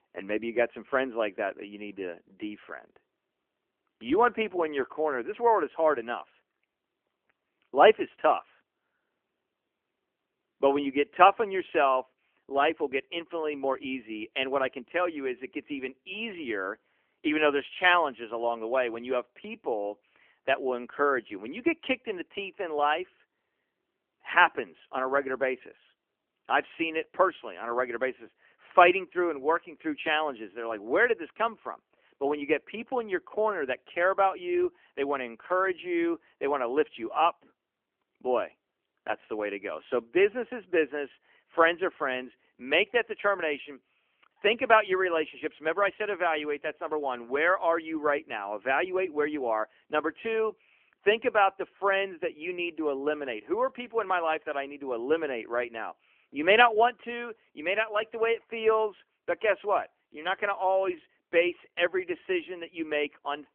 and maybe you got some friends like that that you need to defriend. You want people in your corner. This world is hard enough. Life is tough. But when you get tough on yourself, life will get infinitely more easy, and what I can tell you is it gets even easier even though there's challenges along the way when you have people that will encourage you. When you get kicked in the teeth in life happens on a regular basis. I've seen it personally on a regular basis fighting through and working through challenges. They're like, "Where did this come from?" But when you get people in your corner that care about you, they want to encourage you, they want to lift you up. Boy, that's the way to go. So, business is business. Friends are friends. Make that determination. Think about your relationships. Remember, I said evaluate. That's number one. Where are you right now? Evaluate where you are. Number two, think about the friends that you need to eliminate. Who are people in my life that I need to eliminate right now? You may not want to, you may not like the way it feels, but guess what? You're not going to always base every decision that you make on